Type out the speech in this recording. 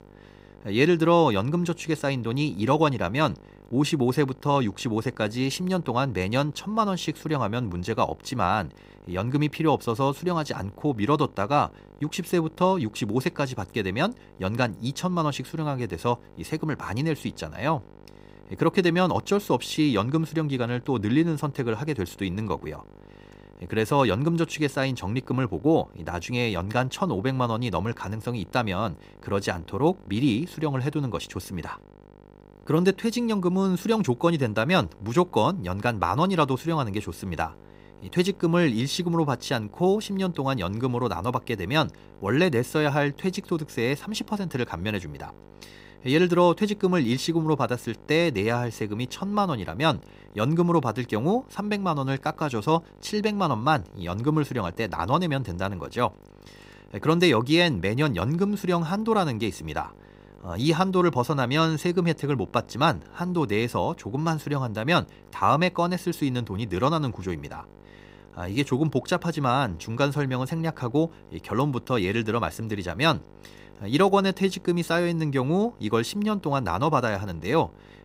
예를 들어 연금저축에 쌓인 돈이 1억 원이라면 55세부터 65세까지 10년 동안 매년 1천만원씩 수령하면 문제가 없지만 연금이 필요 없어서 수령하지 않고 밀어뒀다가 60세부터 65세까지 받게 되면 연간 2천만원씩 수령하게 돼서 세금을 많이 낼수 있잖아요. 그렇게 되면 어쩔 수 없이 연금 수령 기간을 또 늘리는 선택을 하게 될 수도 있는 거고요. 그래서 연금저축에 쌓인 적립금을 보고 나중에 연간 1500만원이 넘을 가능성이 있다면 그러지 않도록 미리 수령을 해두는 것이 좋습니다. 그런데 퇴직연금은 수령 조건이 된다면 무조건 연간 만 원이라도 수령하는 게 좋습니다. 퇴직금을 일시금으로 받지 않고 10년 동안 연금으로 나눠받게 되면 원래 냈어야 할 퇴직소득세의 30%를 감면해줍니다. 예를 들어 퇴직금을 일시금으로 받았을 때 내야 할 세금이 천만 원이라면 연금으로 받을 경우 300만 원을 깎아줘서 700만 원만 연금을 수령할 때 나눠내면 된다는 거죠. 그런데 여기엔 매년 연금 수령 한도라는 게 있습니다. 이 한도를 벗어나면 세금 혜택을 못 받지만 한도 내에서 조금만 수령한다면 다음에 꺼냈을 수 있는 돈이 늘어나는 구조입니다. 아, 이게 조금 복잡하지만 중간 설명은 생략하고 결론부터 예를 들어 말씀드리자면 1억 원의 퇴직금이 쌓여있는 경우 이걸 10년 동안 나눠받아야 하는데요